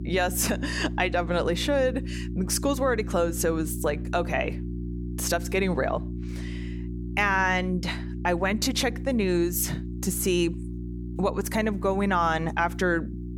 yes, I definitely should. And the schools were already closed. So it was like, okay, stuff's getting real. And I went to check the news to see what was kind of going on after